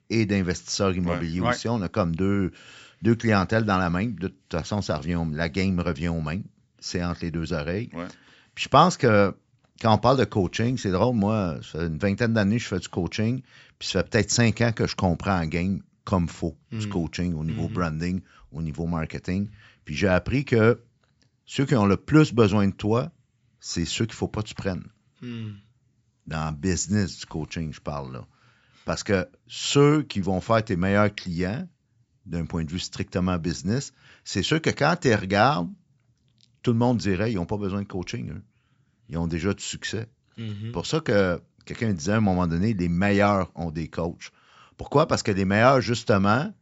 et d'investisseurs immobiliers ouais, aussi. Ouais. On a comme deux, deux clientèles dans la même De toute façon, ça revient, au, la game revient au même. C'est entre les deux oreilles. Ouais. Puis je pense que quand on parle de coaching, c'est drôle. Moi, ça fait une vingtaine d'années que je fais du coaching. Puis ça fait peut-être cinq ans que je comprends la game comme faut, mmh. Du coaching au niveau mmh. branding, au niveau marketing. Puis j'ai appris que ceux qui ont le plus besoin de toi, c'est ceux qu'il faut pas tu prennes. Dans le business du coaching, je parle là. Parce que ceux qui vont faire tes meilleurs clients, d'un point de vue strictement business, c'est sûr que quand tu regardes, tout le monde dirait ils n'ont pas besoin de coaching. Hein. Ils ont déjà du succès. C'est mm-hmm. pour ça que quelqu'un disait à un moment donné, les meilleurs ont des coachs. Pourquoi? Parce que les meilleurs, justement,